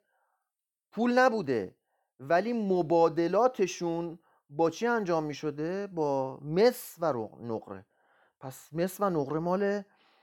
پول نبوده ولی مبادلاتشون با چی انجام می شده؟ با مس و نقره پس مس و نقره مال